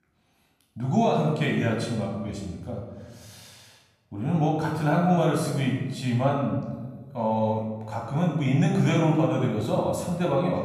누구와 함께 이 아침 맞고 계십니까? 우리는 뭐 같은 한국말을 쓰고 있지만, 어, 가끔은 뭐 있는 그대로 받아들여서 상대방이